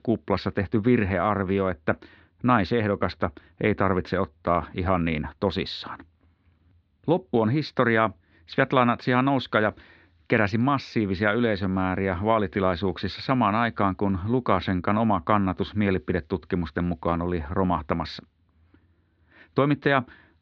kuplassa tehty virhearvio, että naisehdokasta ei tarvitse ottaa ihan niin tosissaan. Loppu on historiaa. Svetlana Tsihanouska keräsi massiivisia yleisömääriä vaalitilaisuuksissa samaan aikaan kun Lukasenkan oma kannatus mielipidetutkimusten mukaan oli romahtamassa. Toimittaja